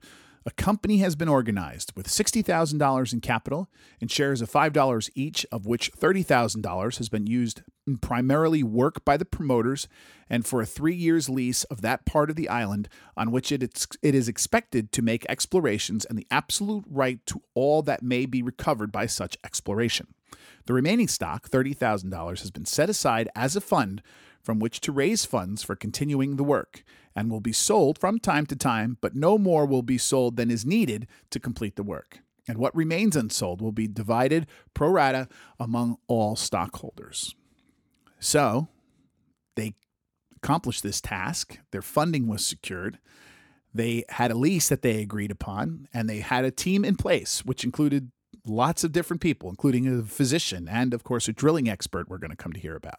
a company has been organized with sixty thousand dollars in capital and shares of five dollars each, of which thirty thousand dollars has been used in primarily work by the promoters, and for a three years lease of that part of the island on which it is expected to make explorations and the absolute right to all that may be recovered by such exploration." The remaining stock, $30,000, has been set aside as a fund from which to raise funds for continuing the work and will be sold from time to time, but no more will be sold than is needed to complete the work. And what remains unsold will be divided pro rata among all stockholders. So they accomplished this task. Their funding was secured. They had a lease that they agreed upon and they had a team in place, which included lots of different people including a physician and of course a drilling expert we're going to come to hear